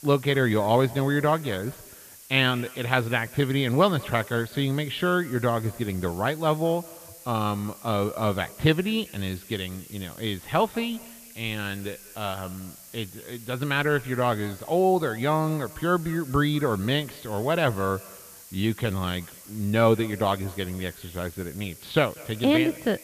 locator you'll always know where your dog is and it has an activity and wellness tracker so you can make sure your dog is getting the right level um, of, of activity and is getting you know is healthy and um it, it doesn't matter if your dog is old or young or pure breed or mixed or whatever you can like know that your dog is getting the exercise that it needs. So, take and advantage. And it's